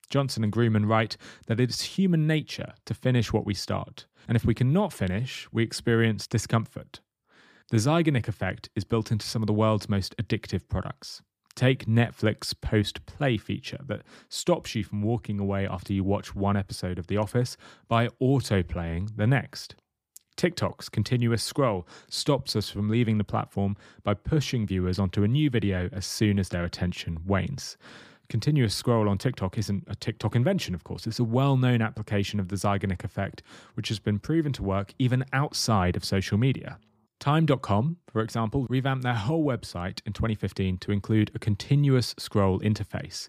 Johnson and Grumman write that it is human nature to finish what we start. And if we cannot finish, we experience discomfort. The zygonic effect is built into some of the world's most addictive products. Take Netflix post play feature that stops you from walking away after you watch one episode of The Office by auto playing the next. TikTok's continuous scroll stops us from leaving the platform by pushing viewers onto a new video as soon as their attention wanes. Continuous scroll on TikTok isn't a TikTok invention, of course. It's a well known application of the Zygonik effect, which has been proven to work even outside of social media. Time.com, for example, revamped their whole website in 2015 to include a continuous scroll interface.